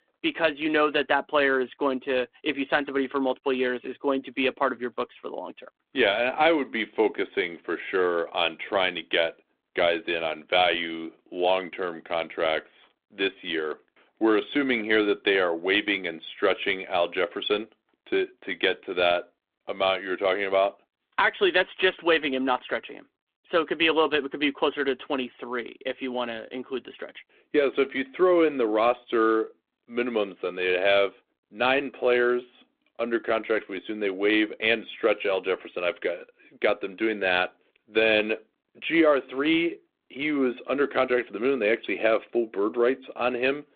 because you know that that player is going to if you sign somebody for multiple years is going to be a part of your books for the long term. Yeah, and I would be focusing for sure on trying to get guys in on value long-term contracts this year. We're assuming here that they are waving and stretching Al Jefferson to to get to that amount you're talking about. Actually, that's just waving him, not stretching him. So it could be a little bit it could be closer to 23 if you want to include the stretch. Yeah, so if you throw in the roster minimums then they have nine players under contract we assume they waive and stretch Al Jefferson I've got got them doing that then GR3 he was under contract for the moon they actually have full bird rights on him